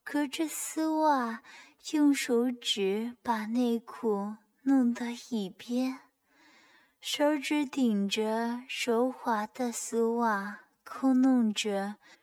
隔着丝袜，用手指把内裤弄到一边，手指顶着柔滑的丝袜，抠弄